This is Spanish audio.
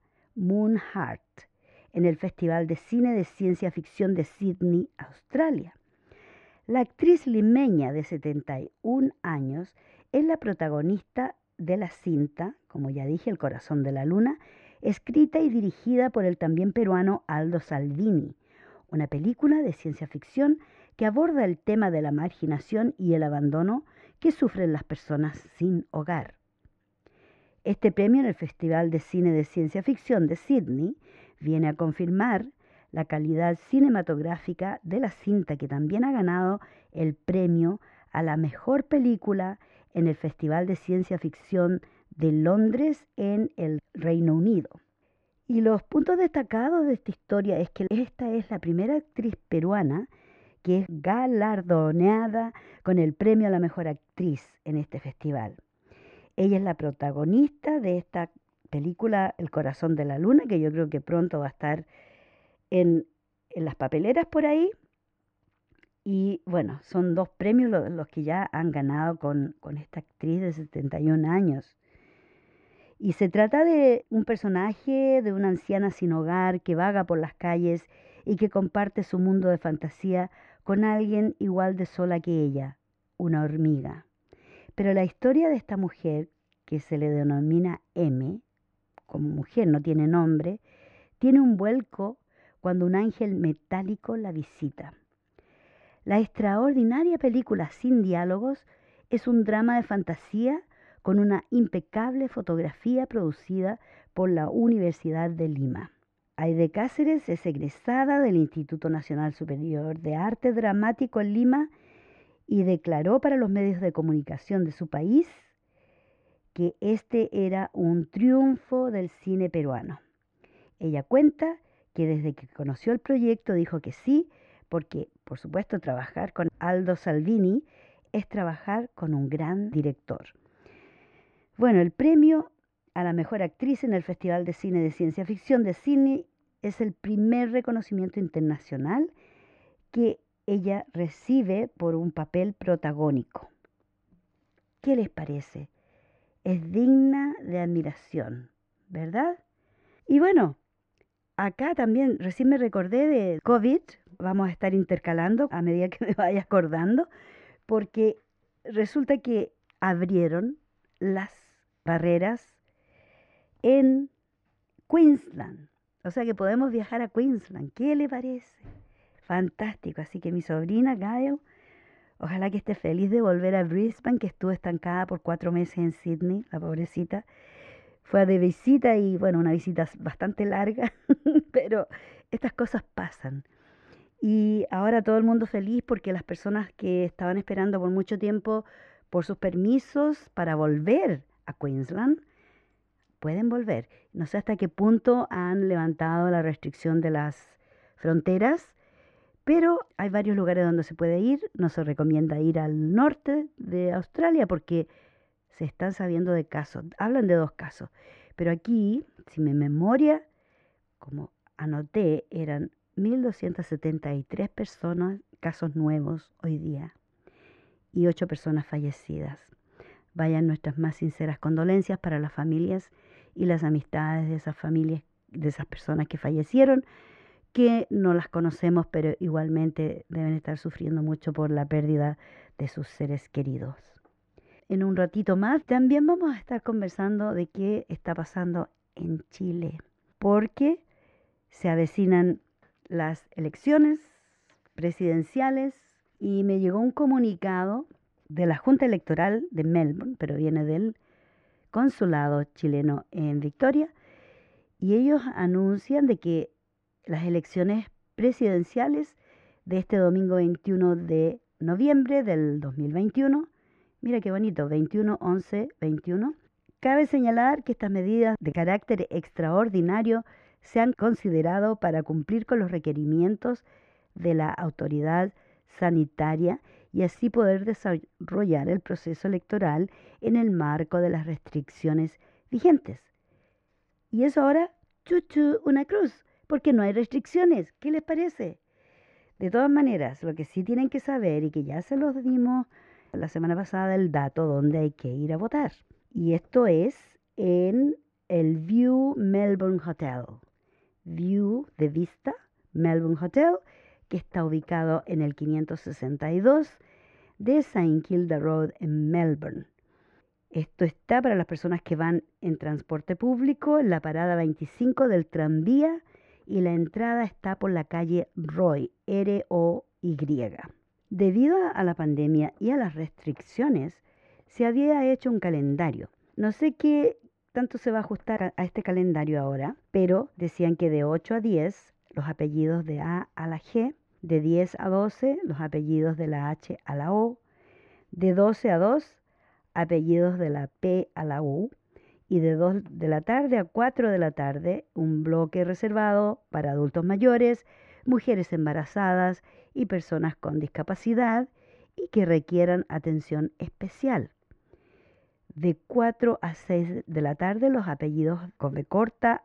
Moon Heart en el Festival de Cine de Ciencia Ficción de Sydney, Australia. La actriz limeña de 71 años es la protagonista de La cinta, como ya dije El corazón de la luna, escrita y dirigida por el también peruano Aldo Salvini, una película de ciencia ficción que aborda el tema de la marginación y el abandono que sufren las personas sin hogar. Este premio en el Festival de Cine de Ciencia Ficción de Sydney viene a confirmar la calidad cinematográfica de la cinta que también ha ganado el premio a la mejor película en el Festival de Ciencia Ficción de Londres en el Reino Unido. Y los puntos destacados de esta historia es que esta es la primera actriz peruana que es galardoneada con el premio a la mejor actriz en este festival. Ella es la protagonista de esta película El corazón de la luna, que yo creo que pronto va a estar en, en las papeleras por ahí. Y bueno, son dos premios los, los que ya han ganado con, con esta actriz de 71 años. Y se trata de un personaje, de una anciana sin hogar que vaga por las calles y que comparte su mundo de fantasía con alguien igual de sola que ella, una hormiga. Pero la historia de esta mujer, que se le denomina M, como mujer no tiene nombre, tiene un vuelco cuando un ángel metálico la visita. La extraordinaria película Sin Diálogos es un drama de fantasía con una impecable fotografía producida por la Universidad de Lima. Aide Cáceres es egresada del Instituto Nacional Superior de Arte Dramático en Lima y declaró para los medios de comunicación de su país que este era un triunfo del cine peruano. Ella cuenta que desde que conoció el proyecto dijo que sí, porque por supuesto trabajar con Aldo Salvini es trabajar con un gran director. Bueno, el premio a la mejor actriz en el Festival de Cine de Ciencia Ficción de Cine es el primer reconocimiento internacional que ella recibe por un papel protagónico. ¿Qué les parece? Es digna de admiración, ¿verdad? Y bueno, acá también recién me recordé de COVID, vamos a estar intercalando a medida que me vaya acordando, porque resulta que abrieron las barreras en Queensland, o sea que podemos viajar a Queensland, ¿qué le parece? fantástico, así que mi sobrina Gael, ojalá que esté feliz de volver a Brisbane, que estuvo estancada por cuatro meses en Sydney, la pobrecita fue de visita y bueno, una visita bastante larga pero estas cosas pasan, y ahora todo el mundo feliz porque las personas que estaban esperando por mucho tiempo por sus permisos para volver a Queensland pueden volver, no sé hasta qué punto han levantado la restricción de las fronteras pero hay varios lugares donde se puede ir. No se recomienda ir al norte de Australia porque se están sabiendo de casos. Hablan de dos casos. Pero aquí, si me memoria, como anoté, eran 1.273 personas casos nuevos hoy día y ocho personas fallecidas. Vayan nuestras más sinceras condolencias para las familias y las amistades de esas familias de esas personas que fallecieron que no las conocemos, pero igualmente deben estar sufriendo mucho por la pérdida de sus seres queridos. En un ratito más, también vamos a estar conversando de qué está pasando en Chile, porque se avecinan las elecciones presidenciales y me llegó un comunicado de la Junta Electoral de Melbourne, pero viene del Consulado Chileno en Victoria, y ellos anuncian de que las elecciones presidenciales de este domingo 21 de noviembre del 2021. Mira qué bonito, 21-11-21. Cabe señalar que estas medidas de carácter extraordinario se han considerado para cumplir con los requerimientos de la autoridad sanitaria y así poder desarrollar el proceso electoral en el marco de las restricciones vigentes. Y eso ahora, chuchu, una cruz. Porque no hay restricciones. ¿Qué les parece? De todas maneras, lo que sí tienen que saber y que ya se los dimos la semana pasada, el dato donde hay que ir a votar. Y esto es en el View Melbourne Hotel. View de vista, Melbourne Hotel, que está ubicado en el 562 de St. Kilda Road en Melbourne. Esto está para las personas que van en transporte público, en la parada 25 del tranvía. Y la entrada está por la calle Roy, R-O-Y. Debido a la pandemia y a las restricciones, se había hecho un calendario. No sé qué tanto se va a ajustar a este calendario ahora, pero decían que de 8 a 10, los apellidos de A a la G, de 10 a 12, los apellidos de la H a la O, de 12 a 2, apellidos de la P a la U. Y de 2 de la tarde a 4 de la tarde, un bloque reservado para adultos mayores, mujeres embarazadas y personas con discapacidad y que requieran atención especial. De 4 a 6 de la tarde, los apellidos con B corta